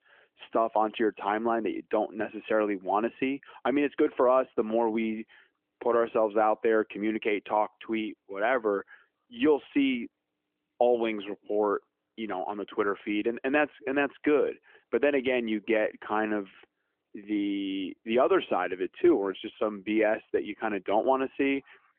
stuff onto your timeline that you don't necessarily want to see. I mean, it's good for us, the more we put ourselves out there, communicate, talk, tweet, whatever, you'll see. All wings report, you know, on the Twitter feed, and, and that's and that's good. But then again, you get kind of the the other side of it too, where it's just some BS that you kind of don't want to see,